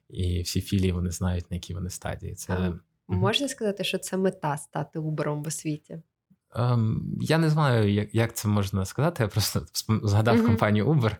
і всі філії вони знають, на які вони стадії. Це а mm-hmm. можна сказати, що це мета стати убором в освіті? Um, я не знаю, як це можна сказати. Я просто згадав mm-hmm. компанію Uber,